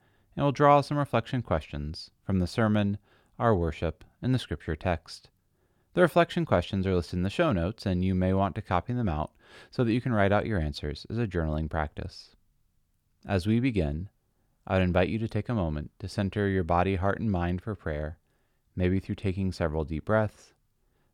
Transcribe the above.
and we'll draw some reflection questions from the sermon, our worship, and the scripture text. The reflection questions are listed in the show notes, and you may want to copy them out so that you can write out your answers as a journaling practice. As we begin, I would invite you to take a moment to center your body, heart, and mind for prayer maybe through taking several deep breaths